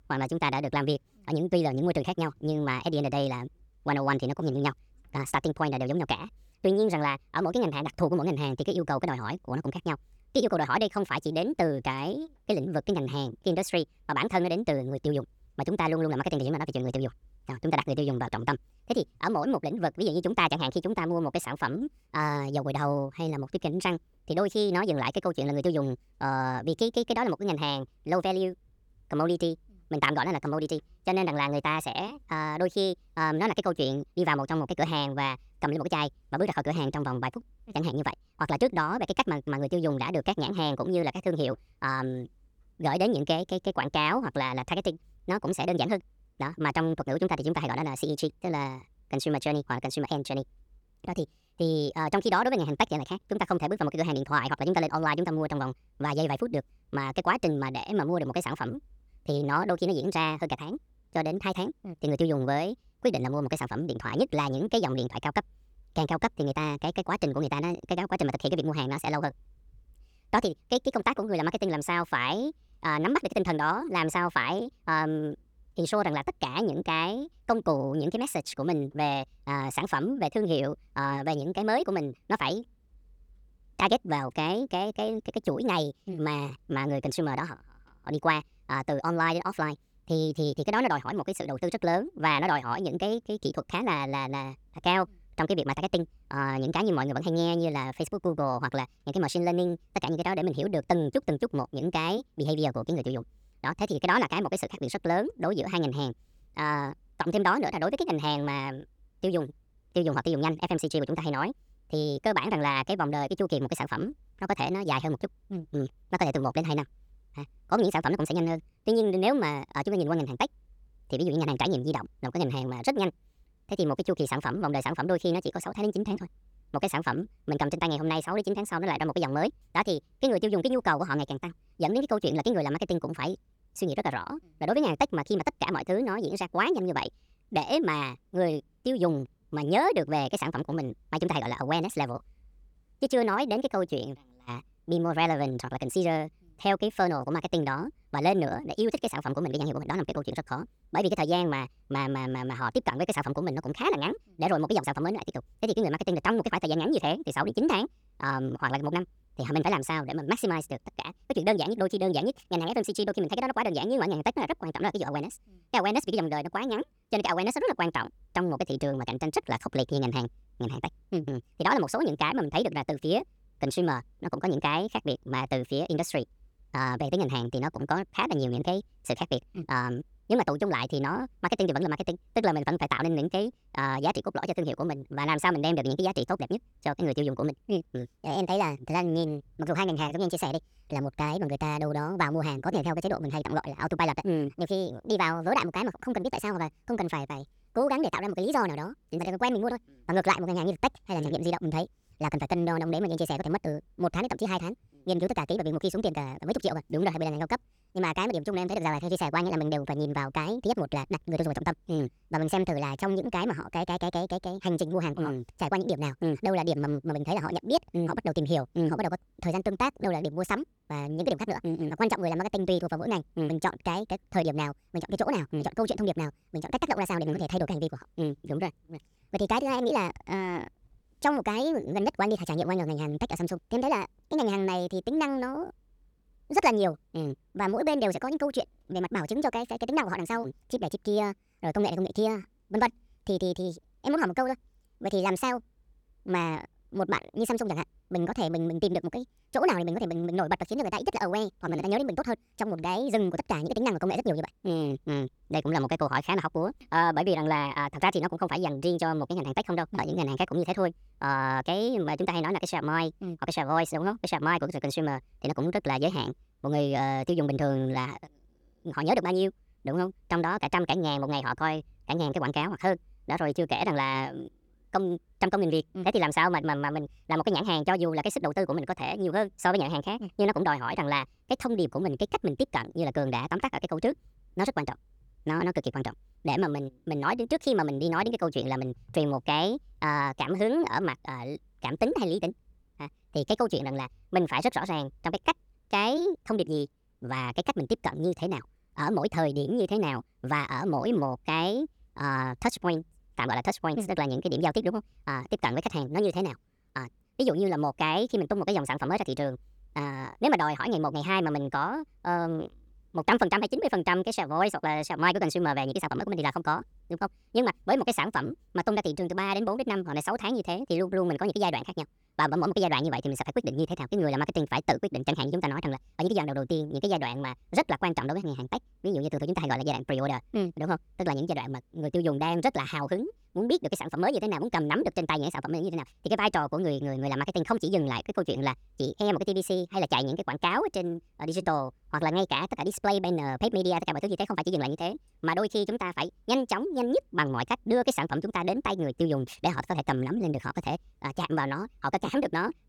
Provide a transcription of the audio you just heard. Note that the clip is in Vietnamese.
hoặc là chúng ta đã được làm việc ở những tuy là những môi trường khác nhau nhưng mà at the end of the day là 101 thì nó cũng nhìn như nhau uh, starting point là đều giống nhau cả tuy nhiên rằng là ở mỗi cái ngành hàng đặc thù của mỗi ngành hàng thì cái yêu cầu cái đòi hỏi của nó cũng khác nhau cái yêu cầu đòi hỏi đây không phải chỉ đến từ cái cái lĩnh vực cái ngành hàng cái industry mà bản thân nó đến từ người tiêu dùng mà chúng ta luôn luôn là marketing thì chúng ta nói về chuyện người tiêu dùng đó, chúng ta đặt người tiêu dùng vào trọng tâm thế thì ở mỗi một lĩnh vực ví dụ như chúng ta chẳng hạn khi chúng ta mua một cái sản phẩm uh, dầu gội đầu hay là một tiếp kính răng thì đôi khi nó dừng lại cái câu chuyện là người tiêu dùng uh, vì cái cái cái đó là một cái ngành hàng low value commodity mình tạm gọi là là commodity cho nên rằng là người ta sẽ uh, đôi khi uh, nói là cái câu chuyện đi vào một trong một cái cửa hàng và cầm lên một cái chai và bước ra khỏi cửa hàng trong vòng vài phút chẳng hạn như vậy hoặc là trước đó về cái cách mà mà người tiêu dùng đã được các nhãn hàng cũng như là các thương hiệu um, gửi đến những cái cái cái quảng cáo hoặc là là targeting nó cũng sẽ đơn giản hơn đó mà trong thuật ngữ của chúng ta thì chúng ta hay gọi đó là CEG tức là consumer journey hoặc là consumer end journey đó thì thì uh, trong khi đó đối với ngành hành tech thì lại khác chúng ta không thể bước vào một cái cửa hàng điện thoại hoặc là chúng ta lên online chúng ta mua trong vòng vài giây vài phút được mà cái quá trình mà để mà mua được một cái sản phẩm thì nó đôi khi nó diễn ra hơn cả tháng cho đến 2 tháng ừ. thì người tiêu dùng với quyết định là mua một cái sản phẩm điện thoại nhất là những cái dòng điện thoại cao cấp. Càng cao cấp thì người ta cái cái quá trình của người ta nó cái cái quá trình mà thực hiện cái việc mua hàng nó sẽ lâu hơn. Đó thì cái cái công tác của người làm marketing làm sao phải uh, nắm bắt được cái tinh thần đó, làm sao phải um, ensure rằng là tất cả những cái công cụ những cái message của mình về uh, sản phẩm, về thương hiệu, uh, về những cái mới của mình nó phải target vào cái cái cái cái, cái, cái chuỗi ngày ừ. mà mà người consumer đó họ họ đi qua uh, từ online đến offline thì thì thì cái đó nó đòi hỏi một cái sự đầu tư rất lớn và nó đòi hỏi những cái cái kỹ thuật khá là là là, là cao trong cái việc mà targeting uh, những cái như mọi người vẫn hay nghe như là facebook google hoặc là những cái machine learning tất cả những cái đó để mình hiểu được từng chút từng chút một những cái behavior của cái người tiêu dùng đó thế thì cái đó là cái một cái sự khác biệt rất lớn đối giữa hai ngành hàng cộng uh, thêm đó nữa là đối với cái ngành hàng mà tiêu dùng tiêu dùng hoặc tiêu dùng nhanh fmcg của chúng ta hay nói thì cơ bản rằng là cái vòng đời cái chu kỳ một cái sản phẩm nó có thể nó dài hơn một chút. Ừ. Ừ. Nó có thể từ 1 đến 2 năm. Có những sản phẩm nó cũng sẽ nhanh hơn. Tuy nhiên nếu mà ở chúng ta nhìn qua ngành hàng tách, thì ví dụ như ngành hàng trải nghiệm di động, là một cái ngành hàng mà rất nhanh. Thế thì một cái chu kỳ sản phẩm, vòng đời sản phẩm đôi khi nó chỉ có 6 tháng đến 9 tháng thôi. Một cái sản phẩm mình cầm trên tay ngày hôm nay, 6 đến 9 tháng sau nó lại ra một cái dòng mới. Đó thì cái người tiêu dùng, cái nhu cầu của họ ngày càng tăng. Dẫn đến cái câu chuyện là cái người làm marketing cũng phải suy nghĩ rất là rõ là đối với ngàn tích mà khi mà tất cả mọi thứ nó diễn ra quá nhanh như vậy để mà người tiêu dùng mà nhớ được về cái sản phẩm của mình mà chúng ta hay gọi là awareness level chứ chưa nói đến cái câu chuyện là be more relevant hoặc là consider theo cái funnel của marketing đó và lên nữa để yêu thích cái sản phẩm của mình cái nhãn hiệu của mình đó là một cái câu chuyện rất khó bởi vì cái thời gian mà mà mà mà họ tiếp cận với cái sản phẩm của mình nó cũng khá là ngắn để rồi một cái dòng sản phẩm mới nó lại tiếp tục thế thì cái người marketing là trong một cái khoảng thời gian ngắn như thế thì 6 đến 9 tháng um, hoặc là một năm thì mình phải làm sao để mà maximize được tất cả cái chuyện đơn giản nhất đôi khi đơn giản nhất ngành hàng FMCG đôi khi mình thấy cái đó nó quá đơn giản nhưng mà ngành hàng tech nó rất là rất quan trọng đó là cái awareness cái awareness vì cái dòng đời nó quá ngắn cho nên cái awareness nó rất là quan trọng trong một cái thị trường mà cạnh tranh rất là khốc liệt như ngành hàng ngành hàng tech thì đó là một số những cái mà mình thấy được là từ phía consumer nó cũng có những cái khác biệt mà từ phía industry. Uh, về tiếng ngành hàng thì nó cũng có khá là nhiều những cái sự khác biệt. Ừ. Uh, nhưng mà tụ chung lại thì nó marketing thì vẫn là marketing, tức là mình vẫn phải tạo nên những cái uh, giá trị cốt lõi cho thương hiệu của mình và làm sao mình đem được những cái giá trị tốt đẹp nhất cho cái người tiêu dùng của mình. Ừ. Ừ. Em thấy là thật ra nhìn mặc dù hai ngành hàng giống như anh chia sẻ đi là một cái mà người ta đâu đó vào mua hàng có thể theo cái chế độ mình hay tạm gọi là autopilot pilot đấy. Ừ. Nhiều khi đi vào vớ đại một cái mà không cần biết tại sao hoặc là không cần phải phải cố gắng để tạo ra một cái lý do nào đó Chính mà cần sẽ... quen mình mua thôi. Và ngược lại một ngành hàng như là tech hay là ừ. trải nghiệm di động mình thấy là cần phải cân đo đong đếm mà những chia sẻ có thể mất từ một tháng đến thậm chí hai tháng nghiên cứu tất cả kỹ bởi vì một khi xuống tiền cả, cả mấy chục triệu rồi. Đúng rồi hay bị là ngành cao cấp nhưng mà cái mà điểm chung là em thấy được rằng là theo chia sẻ của anh nghĩa là mình đều phải nhìn vào cái thứ nhất một là đặt người tiêu dùng là trọng tâm ừ. và mình xem thử là trong những cái mà họ cái cái cái cái cái cái, cái hành trình mua hàng của ừ. họ trải qua những điểm nào ừ. đâu là điểm mà mà mình thấy là họ nhận biết ừ. họ bắt đầu tìm hiểu ừ. họ bắt đầu có thời gian tương tác đâu là điểm mua sắm và những cái điểm khác nữa ừ. Ừ. và quan trọng người là làm marketing tùy thuộc vào mỗi ngành ừ. mình chọn cái cái thời điểm nào mình chọn cái chỗ nào ừ. mình chọn câu chuyện thông điệp nào mình chọn cách tác động ra sao để ừ. mình có thể thay đổi cái hành vi của họ. Ừ đúng rồi. Đúng rồi. Vậy thì cái thứ hai em nghĩ là ờ uh, trong một cái gần nhất của anh đi trải nghiệm của anh ở ngành hàng tech ở Samsung. Thì em thấy là cái ngành hàng này thì tính năng nó rất là nhiều ừ. và mỗi bên đều sẽ có những câu chuyện về mặt bảo chứng cho cái, cái cái tính năng của họ đằng sau, chip này chip kia rồi công nghệ này công nghệ kia vân vân. Thì thì thì em muốn hỏi một câu thôi. Vậy thì làm sao mà một bạn như Samsung chẳng hạn, mình có thể mình mình tìm được một cái chỗ nào thì mình có thể mình mình nổi bật và khiến cho người ta ít nhất là ở quê hoặc là ừ. người ta nhớ đến mình tốt hơn trong một cái rừng của tất cả những cái tính năng và công nghệ rất nhiều như vậy. Ừ, ừ. đây được. cũng là một cái câu hỏi khá là hóc búa à, bởi vì rằng là à, thật ra thì nó cũng không phải dành riêng cho một cái ngành hàng tech không đâu, ừ. ở những ngành hàng khác cũng như thế thôi. À, cái mà chúng ta hay nói là cái share my ừ. hoặc cái share voice đúng không? Cái share my của cái consumer thì nó cũng rất là giới hạn. một người uh, tiêu dùng bình thường là họ nhớ được bao nhiêu, đúng không? trong đó cả trăm, cả ngàn một ngày họ coi cả ngàn cái quảng cáo hoặc hơn. Đó rồi chưa kể rằng là công trăm công nghìn việc. Ừ. thế thì làm sao mà mà mà mình Là một cái nhãn hàng cho dù là cái sức đầu tư của mình có thể nhiều hơn so với nhãn hàng khác ừ. nhưng nó cũng đòi hỏi rằng là cái thông điệp của mình, cái cách mình tiếp cận như là cường đã tóm tắt ở cái câu trước, nó rất quan trọng nó nó cực kỳ quan trọng để mà mình mình nói đến trước khi mà mình đi nói đến cái câu chuyện là mình truyền một cái uh, cảm hứng ở mặt uh, cảm tính hay lý tính à, thì cái câu chuyện rằng là mình phải rất rõ ràng trong cái cách cái thông điệp gì và cái cách mình tiếp cận như thế nào ở mỗi thời điểm như thế nào và ở mỗi một cái uh, touch point tạm gọi là touch point tức là những cái điểm giao tiếp đúng không À, tiếp cận với khách hàng, nó như thế nào? À, ví dụ như là một cái, khi mình tung một cái dòng sản phẩm mới ra thị trường, à, nếu mà đòi hỏi ngày 1, ngày 2 mà mình có uh, 100% hay 90% cái share voice hoặc là share mic của consumer về những cái sản phẩm mới của mình thì là không có, đúng không? Nhưng mà với một cái sản phẩm mà tung ra thị trường từ 3 đến 4 đến 5 hoặc là 6 tháng như thế thì luôn luôn mình có những cái giai đoạn khác nhau. Và ở mỗi một cái giai đoạn như vậy thì mình sẽ phải quyết định như thế nào. Cái người làm marketing phải tự quyết định. Chẳng hạn như chúng ta nói rằng là ở những cái giai đoạn đầu đầu tiên, những cái giai đoạn mà rất là quan trọng đối với ngành hàng tech. Ví dụ như thường thường chúng ta hay gọi là giai đoạn pre-order. Ừ. Đúng không? Tức là những giai đoạn mà người tiêu dùng đang rất là hào hứng, muốn biết được cái sản phẩm mới như thế nào, muốn cầm nắm được trên tay những cái sản phẩm mới như thế nào. Thì cái vai trò của người người người làm marketing không chỉ dừng lại cái câu chuyện là chỉ e một cái TVC hay là chạy những cái quảng cáo trên digital hoặc là ngay cả tất cả display banner, paid media, tất cả mọi thứ như thế không phải chỉ dừng lại như thế. Mà đôi khi chúng ta phải nhanh chóng, nhanh nhất bằng mọi cách đưa cái sản phẩm chúng ta đến tay người tiêu dùng để họ có thể cầm nắm lên được, họ có thể uh, chạm vào nó, họ có cảm được nó.